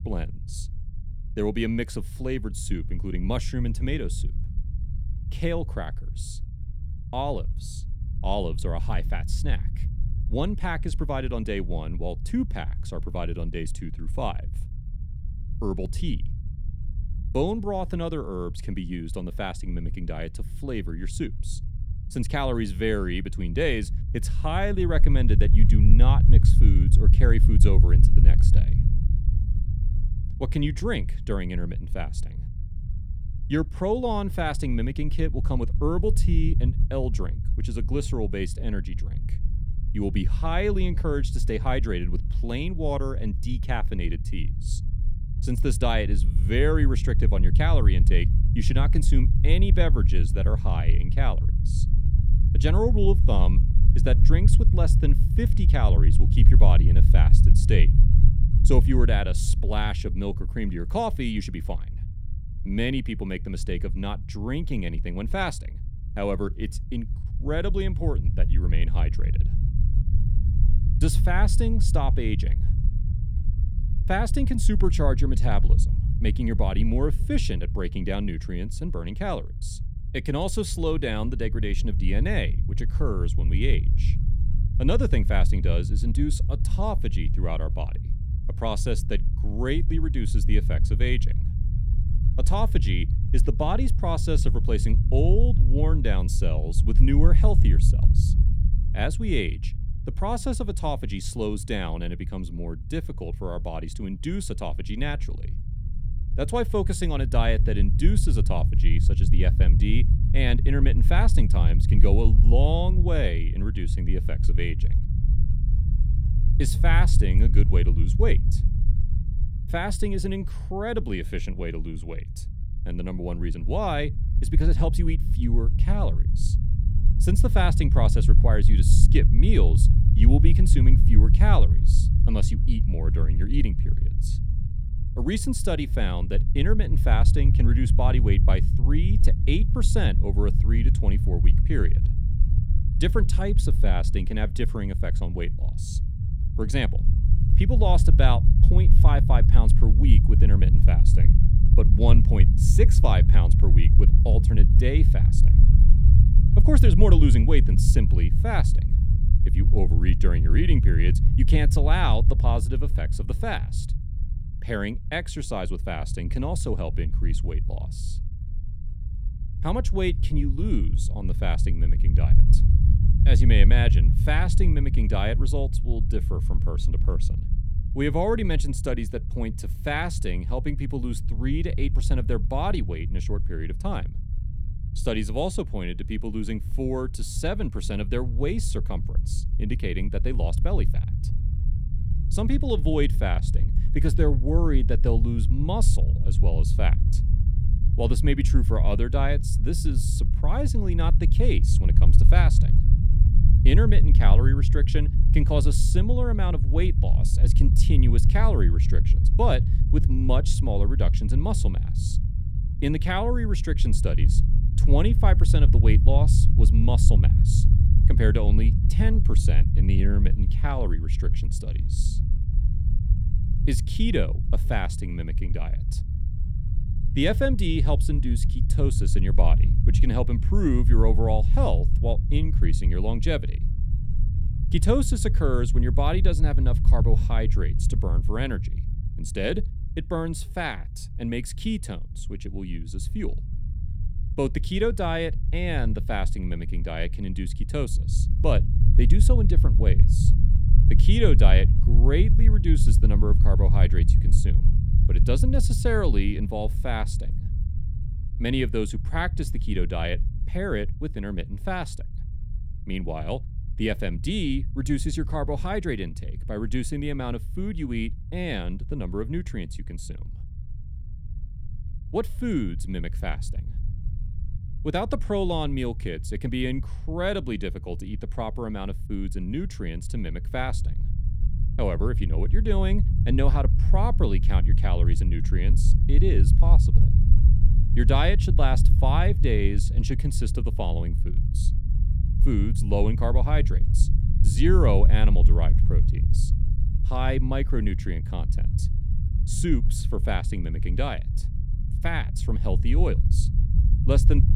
blends there will be a mix of flavored soup, including mushroom and tomato soup. Kale crackers, olives, olives are a high fat snack. One pack is provided on day one, while two packs are provided on days two through five. Herbal tea. Bone broth and other herbs can be used on the fasting mimicking diet to flavor your soups. Since calories vary between days, it's highly recommended that you do not mix foods or carry foods over into the next day. What can you drink during intermittent fasting? Your prolonged fasting mimicking kit will come with herbal tea and L drink, which is a glycerol based energy drink. You will be highly encouraged to stay hydrated with plain water and decaffeinated teas. Since this diet is very restrictive on your calorie intake, you should not consume any beverages that are high in calories. A general rule of thumb is that drinks with less than 50 calories will keep your body in a fasted state. So, if you were to add a splash of milk or cream to your coffee, you should be fine. Many people make the mistake of not drinking anything when fasting. However, it's incredibly important that you remain hydrated. Does fasting stop aging? Fasting can supercharge your metabolism, making your body more efficient at breaking down nutrients and burning calories. It can also slow down the degradation of DNA, which occurs when we age. Another thing fasting does is induce autophagy throughout our body, a process that greatly reduces the effects of aging. Autophagy is the body's process of replacing old, worn down cells with newer, healthier cells. As we age, the process of autophagy slows down and it becomes more difficult for our bodies to induce autophagy naturally. That's why focusing on a diet that induces autophagy, such as the FMD, and intermittent fasting times can go a long way in reducing the effects of aging. Is fasting a good way to lose weight? Fasting is an incredibly efficient way to lose weight. And the number one reason why is because it helps you eat fewer calories. Since the fasting process requires you to skip meals, you will be consuming fewer calories, unless you eat more during your eating periods. A recent study found that intermittent fasting can reduce body weight by 3 to 8% over a 3 to 24 week period. Different types of fasting can have differing effects on weight loss. For example, people lost about 0.55 pounds per week with intermittent fasting, but 1.65 pounds per week with alternate day fasting. Of course there's more to losing weight than simply fasting. If you overeat during your eating periods, you cancel out the positive effects of the fast. Pairing exercise with fasting can also help increase weight loss. How much weight can you lose on the fasting mimicking diet? As you may imagine, fasting mimicking diet results will differ from person to person. We have already mentioned studies that point to fasting helping people lose 3 to 8% of their body weight in a short period of time. Studies have also pointed to people losing 4 to 7% of their waist circumference, indicating that they lost belly fat. Some people avoid fasting because they're worried that they'll lose muscle as well as fat. While this may be true for other diets, this is surprisingly not the case when it comes to fasting. Intermittent calorie restriction can cause a similar amount of weight loss as continuous calorie restrictions, but with much smaller reductions in muscle mass. In the calorie restriction studies, 25% 25% of the weight loss was muscle mass, compared to only 10% in the intermittent calorie restriction studies. Is keto a fasting mimicking diet? The FMD helps induce ketosis in your body, which can help improve your overall health while increasing your longevity. Ketosis occurs when your body doesn't have enough carbohydrates to burn for energy. Instead, it burns fat and makes ketones, which it will use as fuel. Both the keto diet and the fasting mimicking diet can induce ketosis, but they do so in different ways. The keto diet greatly reduces the number of carbohydrates you consume, but it doesn't necessarily involve fasting. Many of those who practice the keto diet pair it with intermittent fasting. Meanwhile, the FMD reduces your carbohydrate intake by reducing the amount of food you eat and the number of nutrients you consume. What foods mimic fasting? Without the Prolon meal kits, it can be incredibly difficult to eat the proper amount of foods and nutrients to mimic fasting. However, if you know what you're doing and know how to properly count your calories and nutrients, it is possible. Your diet should last 5 days and should consist of the following foods: foods low in carbohydrates, zero animal-derived proteins, high micronutrient content, soups for fasting mimicking diet, fats from healthy oils. Less than